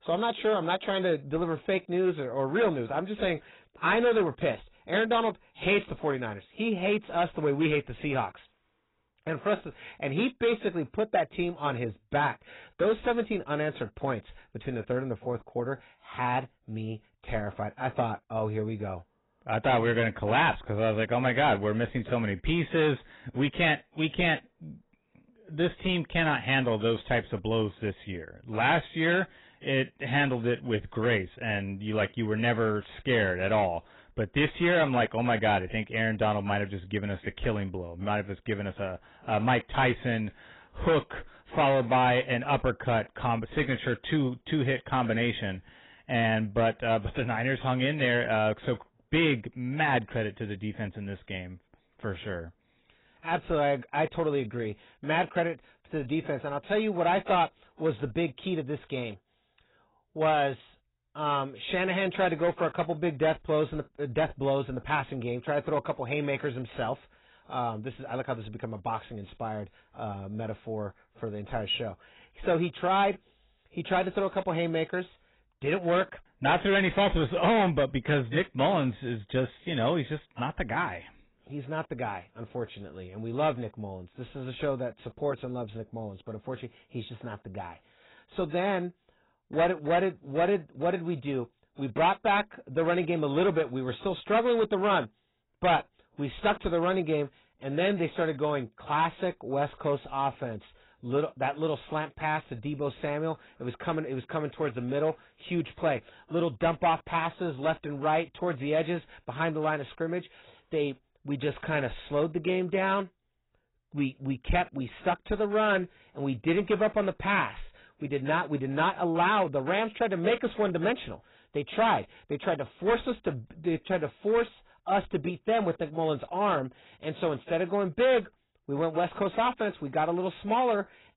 So I'm not sure I'm not trying to deliver fake news or, or real news. I'm just saying I know they were pissed. Aaron Donald hates the 49ers. He hates us the way we hate the Seahawks. And, for us, and he basically put that team on his back. Those 17 unanswered points between the third and the fourth quarter had me terrified. I thought, oh, here we go. I thought we were going to collapse because I was like, oh my God, we're missing so many pieces. We can't, we can't, this team cannot handle those types of blows this year. Last year, it handled it with grace and you like you were never scared at all but this year i'm like oh my god i think aaron donald might have just given us the killing blow might have just given us a, a mike tyson hook followed by an uppercut comb- signature two, two hit combination and but, uh, but the niners hung in there uh, so big mad credit to the defense in this game for sure absolutely I, I totally agree mad credit to the defense and i'll tell you what i thought was the big key to this game was um, Shanahan tried to go for a couple big death blows in the uh, death blows in the passing game? Tried to throw a couple haymakers himself. Um, this is I like how this has become a boxing-inspired uh, metaphor for the entire show. So he tried, he tried to throw a couple haymakers. Didn't work. Not through any fault of his own, but because Nick Mullins is just you know he's just not the guy. He's not the guy, unfortunately. And we love Nick Mullins. This is a show that supports and loves Nick Mullins, but unfortunately, he's just not the guy. So then. What, what, did, what, did, what did we do? We brought back the running game a little bit. We were still struggling with the run, but we stuck to the running game. And then they started going classic West Coast offense. Little, that little slant pass to Debo Samuel, it was, coming, it was coming towards the middle. Huge play. Little dump off passes left and right towards the edges behind the line of scrimmage. They, we just kind of slowed the game down. We, we kept we stuck to the run and we didn't give up on the pass. We did not we did not allow the Rams tried to make us one-dimensional. They tried. They tried to force us to they tried to force us to beat them with McMullen's arm. And so instead of going big, we went West Coast offense. We got a little smaller